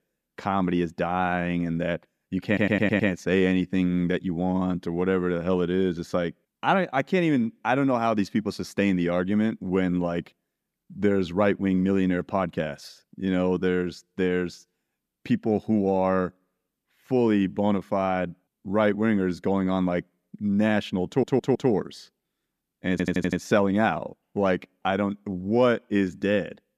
comedy is dying and that you can't say anything that you want or whatever the hell it is it's like i don't i can't even i don't know how these people sustain the argument when like there's right-wing millionaire podcasts you know there's there's people who are fully bona fide right-wingers going on like national tours and selling out like i don't what is dead